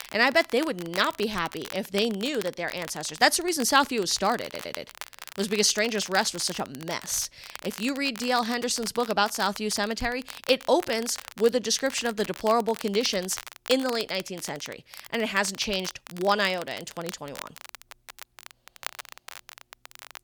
And I bet they would not be happy if they knew that their ancestors. That's the reason Southview was started, was because Strangers Rest was such a mess. If you read D.L. Henderson's book about Southview Cemetery, it opens with a description of the deplorable conditions in the late 19th century. And it hasn't changed one iota in 2021. How